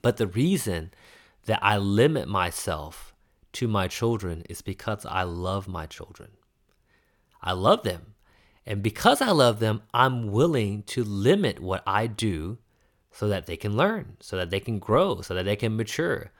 but the reason that I limit myself to my children is because I love my children. I love them. And because I love them, I'm willing to limit what I do so that they can learn, so that they can grow, so that they can mature.